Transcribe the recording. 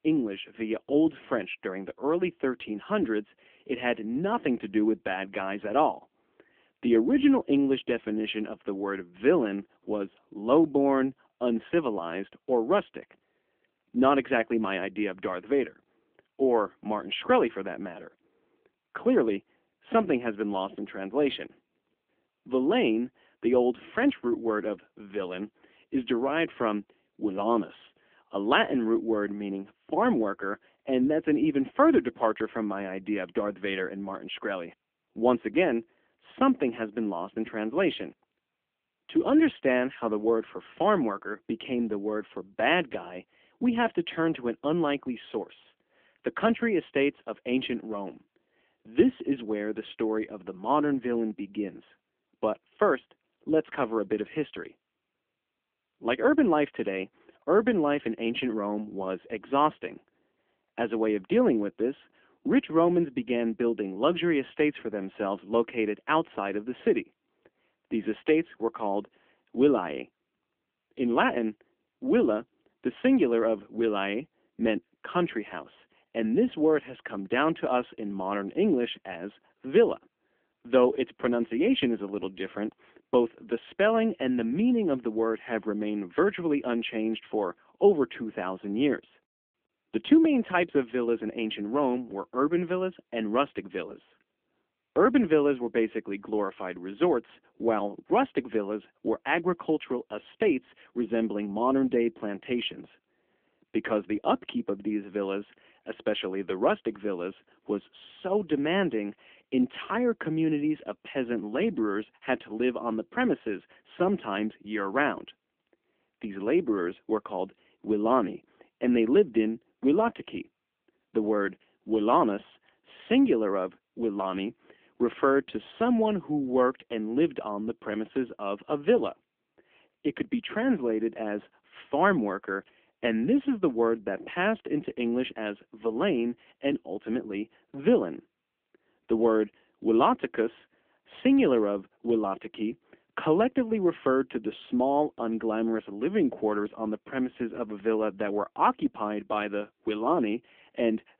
english via old french during the early 1300s it had nothing to do with bad guys at all the original English definition of the word villain was low-born, uncivilized, or rustic. Not exactly my idea of Darth Vader, or Martin Shkreli for that matter. Clearly, something has been lost in translation. Villain, the old French root word of villain, is derived from villanus, a Latin root word meaning farm worker, and that's an even further departure from my idea of Darth Vader and Martin Shkreli. Once again... Something has been lost in translation. To understand how the word for farm worker became the word for bad guy, we have to turn to an unlikely source the country estates of ancient Rome. This is where the story of the modern villain begins. But first, let's cover a bit of history. Like urban life today, urban life in ancient Rome was exhausting. As a way of dealing with this, Rich Romans began building luxury estates for themselves located outside of the city. These estates were called villae. In Latin, villa, the singular of villae, meant country house, and this word has come down to us in modern English as villa. Though its pronunciation is a little different, both the spelling and the meaning of the word have remained virtually unchanged for over 2,000 years. The two main types of villas in ancient Rome were urban villas and rustic villas. Urban villas were basically glorified resorts, while rustic villas were agricultural estates resembling modern day plantations. Because the upkeep of these villas, especially the rustic villas, was so demanding, entire communities of peasant laborers had to live on the premises sometimes year round. These laborers were called villani, and they lived in Wilatiki, the word Wilanus, singular of Wilani, referred to someone who worked and lived on the premises of a villa. It could be translated as farm worker, and this is the word that passed into English as villain and ultimately villain. The word Wilaticus, singular of Wilatiki collectively referred to the small, unglamorous living quarters on the premises of a villa that were occupied by the Willani, and